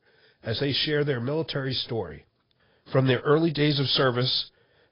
as they share their military story. From their early days of service,